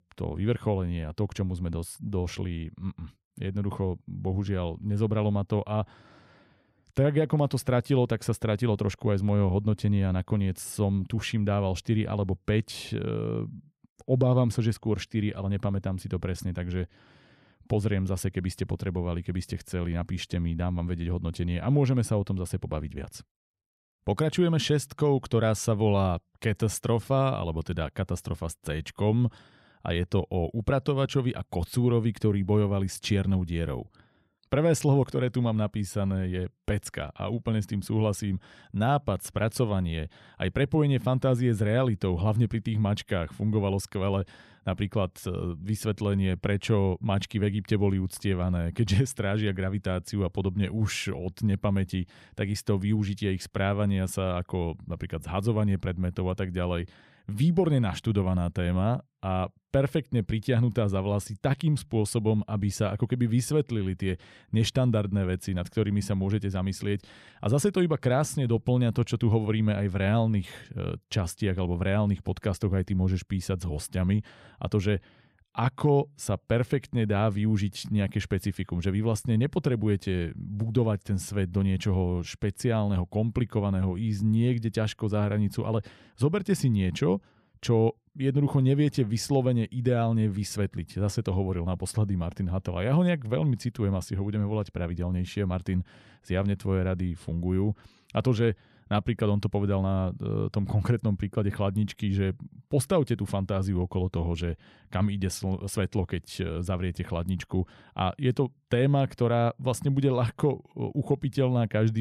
to vyvrcholenie a to, k čomu sme dos- došli, mm, jednoducho bohužiaľ nezobralo ma to. A tak, ako ma to stratilo, tak sa stratilo trošku aj z mojho hodnotenia. A nakoniec som tuším dával 4 alebo 5 e- obávam sa, že skôr 4, ale nepamätám si to presne, takže pozriem zase, keby ste potrebovali, keby ste chceli, napíšte mi, dám vám vedieť hodnotenie a môžeme sa o tom zase pobaviť viac. Pokračujeme šestkou, ktorá sa volá Katastrofa, alebo teda Katastrofa s c a je to o upratovačovi a kocúrovi, ktorí bojovali s čiernou dierou. Prvé slovo, ktoré tu mám napísané, je pecka a úplne s tým súhlasím. Nápad, spracovanie, aj prepojenie fantázie s realitou, hlavne pri tých mačkách, fungovalo skvele. Napríklad vysvetlenie, prečo mačky v Egypte boli uctievané, keďže strážia gravitáciu a podobne už od nepamäti. Takisto využitie ich správania sa ako napríklad zhadzovanie predmetov a tak ďalej. Výborne naštudovaná téma a perfektne priťahnutá za vlasy takým spôsobom, aby sa ako keby vysvetlili tie neštandardné veci, nad ktorými sa môžete zamyslieť. A zase to iba krásne doplňa to, čo tu hovoríme aj v reálnych častiach alebo v reálnych podcastoch, aj ty môžeš písať s hostiami. A to, že ako sa perfektne dá využiť nejaké špecifikum. Že vy vlastne nepotrebujete budovať ten svet do niečoho špeciálneho, komplikovaného, ísť niekde ťažko za hranicu, ale zoberte si niečo, čo jednoducho neviete vyslovene ideálne vysvetliť. Zase to hovoril naposledy Martin Hatov. Ja ho nejak veľmi citujem, asi ho budeme volať pravidelnejšie. Martin, zjavne tvoje rady fungujú. A to, že napríklad on to povedal na tom konkrétnom príklade chladničky, že postavte tú fantáziu okolo toho, že kam ide svetlo, keď zavriete chladničku. A je to téma, ktorá vlastne bude ľahko uchopiteľná